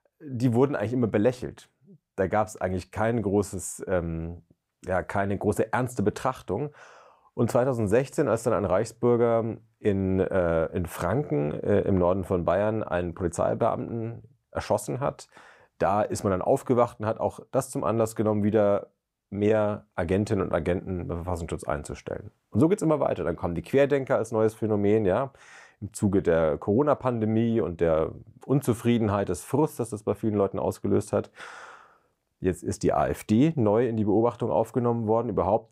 Die wurden eigentlich immer belächelt. Da gab es eigentlich kein großes, ähm, ja keine große ernste Betrachtung. Und 2016, als dann ein Reichsbürger in, äh, in Franken äh, im Norden von Bayern einen Polizeibeamten erschossen hat, da ist man dann aufgewacht und hat auch das zum Anlass genommen wieder mehr Agentinnen und Agenten beim Verfassungsschutz einzustellen. Und so geht es immer weiter. Dann kommen die Querdenker als neues Phänomen. Ja, Im Zuge der Corona-Pandemie und der Unzufriedenheit, des Frusts, das das bei vielen Leuten ausgelöst hat. Jetzt ist die AfD neu in die Beobachtung aufgenommen worden. Überhaupt